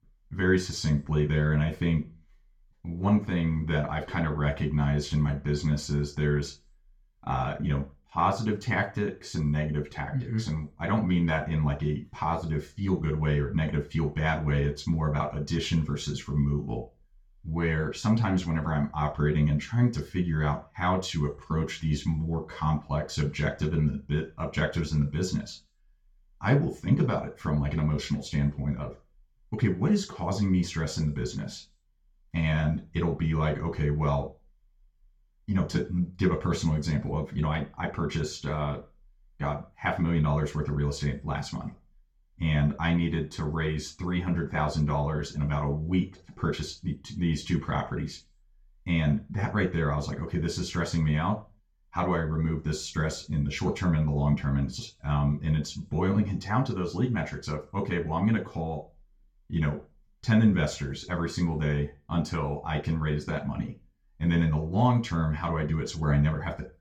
very succinctly there, and I think one thing that I've kind of recognized in my business is there's, uh, you know positive tactics and negative tactics mm-hmm. and I don't mean that in like a positive feel good way or negative feel bad way it's more about addition versus removal where sometimes whenever I'm operating and trying to figure out how to approach these more complex objective in the bi- objectives in the business I will think about it from like an emotional standpoint of okay what is causing me stress in the business and it'll be like okay well you know to give a personal example of you know i, I purchased uh, God, half a million dollars worth of real estate last month and i needed to raise $300000 in about a week to purchase the t- these two properties and that right there i was like okay this is stressing me out how do i remove this stress in the short term and the long term um, and it's boiling down to those lead metrics of okay well i'm going to call you know 10 investors every single day until i can raise that money and then in the long term, how do I do it so where I never have to